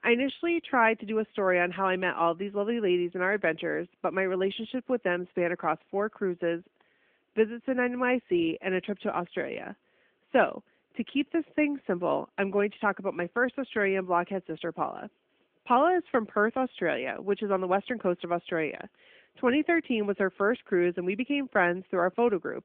I initially tried to do a story on how I met all these lovely ladies in our adventures, but my relationship with them spanned across four cruises, visits in NYC, and a trip to Australia. So... To keep this thing simple, I'm going to talk about my first Australian blockhead sister, Paula. Paula is from Perth, Australia, which is on the western coast of Australia. 2013 was her first cruise, and we became friends through our photo